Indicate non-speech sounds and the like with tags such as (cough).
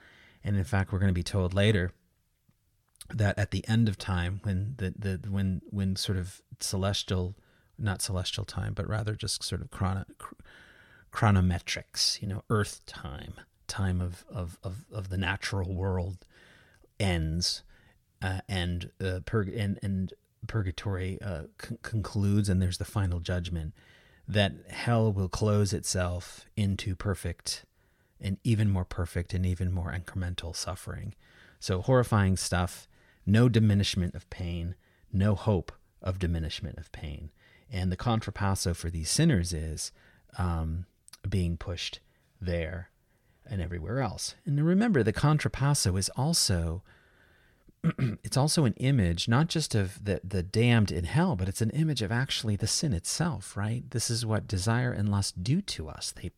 and in fact, we're going to be told later that at the end of time, when the the when when sort of celestial not celestial time, but rather just sort of chrono, cr- chronometrics. you know Earth time, time of, of, of, of the natural world ends uh, and, uh, pur- and and purgatory uh, con- concludes, and there's the final judgment that hell will close itself into perfect and even more perfect and even more incremental suffering. So horrifying stuff, no diminishment of pain, no hope of diminishment of pain. And the contrapasso for these sinners is um, being pushed there and everywhere else. And remember, the contrapasso is also—it's (clears throat) also an image, not just of the, the damned in hell, but it's an image of actually the sin itself. Right? This is what desire and lust do to us—they